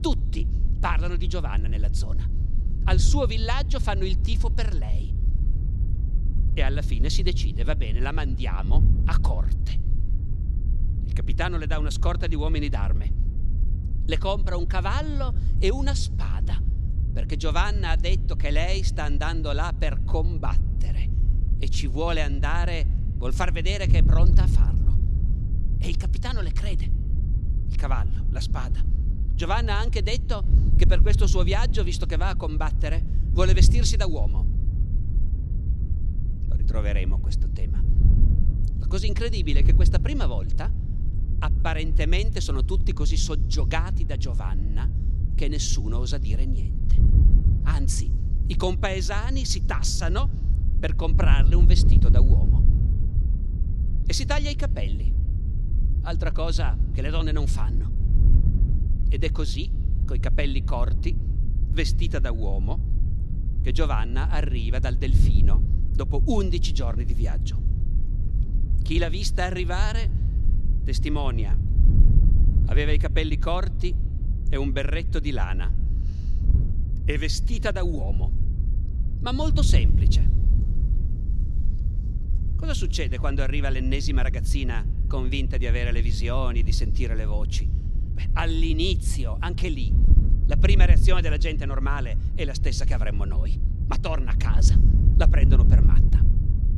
Tutti. Parlano di Giovanna nella zona, al suo villaggio fanno il tifo per lei e alla fine si decide: va bene, la mandiamo a corte. Il capitano le dà una scorta di uomini d'arme, le compra un cavallo e una spada perché Giovanna ha detto che lei sta andando là per combattere e ci vuole andare, vuol far vedere che è pronta a farlo. E il capitano le crede: il cavallo, la spada. Giovanna ha anche detto che per questo suo viaggio, visto che va a combattere, vuole vestirsi da uomo. Lo ritroveremo questo tema. La cosa incredibile è che questa prima volta apparentemente sono tutti così soggiogati da Giovanna che nessuno osa dire niente. Anzi, i compaesani si tassano per comprarle un vestito da uomo. E si taglia i capelli, altra cosa che le donne non fanno. Ed è così, coi capelli corti, vestita da uomo, che Giovanna arriva dal Delfino dopo undici giorni di viaggio. Chi l'ha vista arrivare testimonia: aveva i capelli corti e un berretto di lana, e vestita da uomo, ma molto semplice. Cosa succede quando arriva l'ennesima ragazzina convinta di avere le visioni, di sentire le voci? Beh, all'inizio, anche lì, la prima reazione della gente normale è la stessa che avremmo noi, ma torna a casa, la prendono per matta.